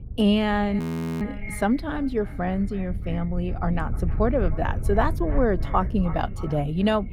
and sometimes your friends and your family are not supportive of that so that's what we're talking about today you know